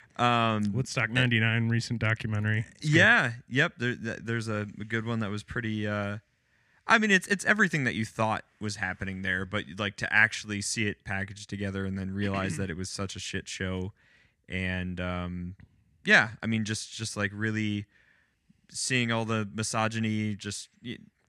um woodstock well, 99 recent documentary it's yeah great. yep there, there's a good one that was pretty uh i mean it's it's everything that you thought was happening there but you'd like to actually see it packaged together and then realize that it was such a shit show and um yeah i mean just just like really seeing all the misogyny just